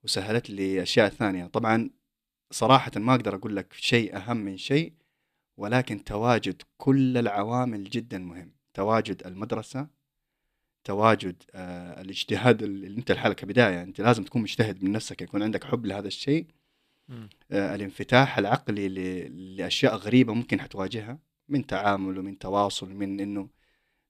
وسهلت لي أشياء ثانية طبعا صراحة ما أقدر أقول لك شيء أهم من شيء ولكن تواجد كل العوامل جدا مهم تواجد المدرسة تواجد الاجتهاد اللي أنت الحالة كبداية أنت لازم تكون مجتهد من نفسك يكون عندك حب لهذا الشيء مم. الانفتاح العقلي لأشياء غريبة ممكن حتواجهها من تعامل ومن تواصل من أنه